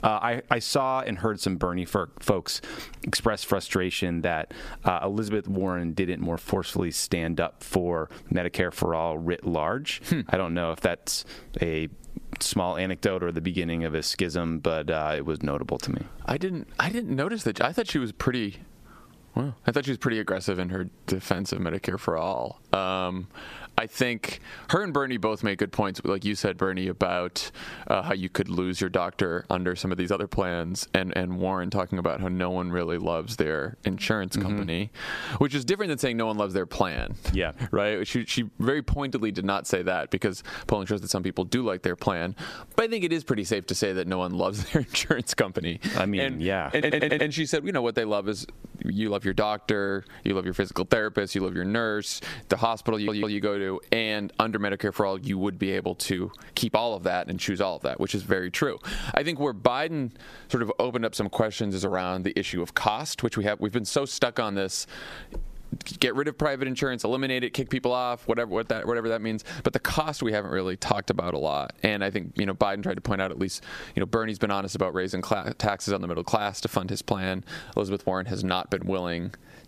I, I saw and heard some Bernie for folks express frustration that. Uh, Elizabeth Warren didn't more forcefully stand up for Medicare for All writ large. Hmm. I don't know if that's a small anecdote or the beginning of a schism, but uh, it was notable to me. I didn't. I didn't notice that. I thought she was pretty. Wow. I thought she was pretty aggressive in her defense of Medicare for All. Um, I think her and Bernie both make good points, like you said, Bernie about. Uh, how you could lose your doctor under some of these other plans and and Warren talking about how no one really loves their insurance company, mm-hmm. which is different than saying no one loves their plan yeah right she she very pointedly did not say that because polling shows that some people do like their plan, but I think it is pretty safe to say that no one loves their insurance company I mean and, yeah, and she said, you know what they love is you love your doctor, you love your physical therapist, you love your nurse, the hospital you go to, and under Medicare for all, you would be able to. Keep all of that and choose all of that, which is very true. I think where Biden sort of opened up some questions is around the issue of cost, which we have we've been so stuck on this. Get rid of private insurance, eliminate it, kick people off, whatever what that whatever that means. But the cost we haven't really talked about a lot. And I think you know Biden tried to point out at least you know Bernie's been honest about raising cl- taxes on the middle class to fund his plan. Elizabeth Warren has not been willing